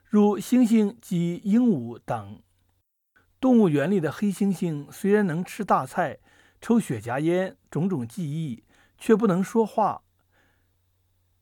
如猩猩及鹦鹉等，动物园里的黑猩猩虽然能吃大菜、抽雪茄烟，种种技艺，却不能说话